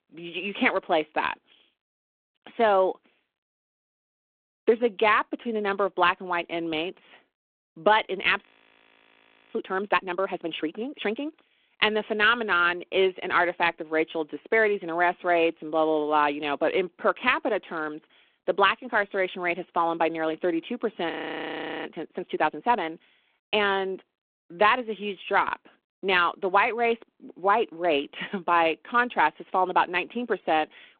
you, you can't replace that so there's a gap between the number of black and white inmates but in absolute terms that number has been shrinking shrinking and the phenomenon is an artifact of racial disparities and arrest rates and blah blah blah you know but in per capita terms the black incarceration rate has fallen by nearly 32% since 2007 and that is a huge drop now the white race white rate by contrast has fallen about